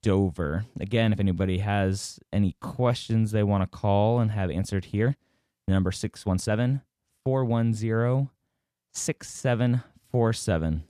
Dover. Again, if anybody has any questions they want to call and have answered here, the number